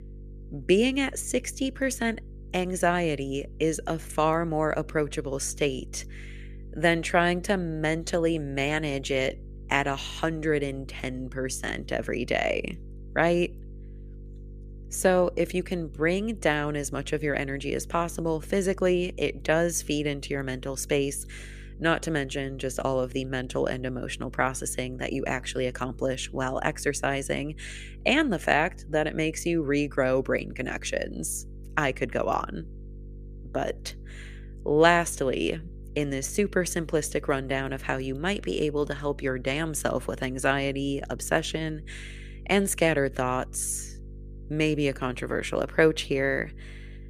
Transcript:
Being at 60% anxiety is a far more approachable state than trying to mentally manage it at 110% every day, right? So, if you can bring down as much of your energy as possible physically, it does feed into your mental space. Not to mention just all of the mental and emotional processing that you actually accomplish while exercising and the fact that it makes you regrow brain connections. I could go on. But lastly, in this super simplistic rundown of how you might be able to help your damn self with anxiety, obsession, and scattered thoughts, maybe a controversial approach here,